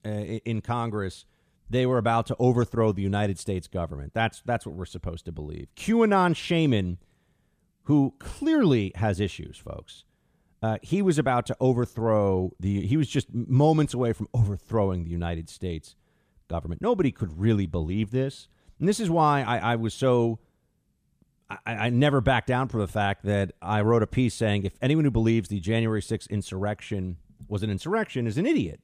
in Congress—they were about to overthrow the United States government. That's that's what we're supposed to believe. QAnon shaman, who clearly has issues, folks. Uh, he was about to overthrow the. He was just moments away from overthrowing the United States government. Nobody could really believe this, and this is why I, I was so. I, I never backed down from the fact that I wrote a piece saying if anyone who believes the January sixth insurrection was an insurrection is an idiot,